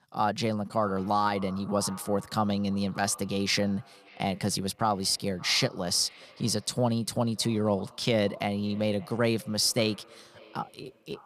uh, uh Carter lied and he wasn't forthcoming in the investigation and cuz he was probably scared shitless he's a 20 22 year old kid and he made a grave mistake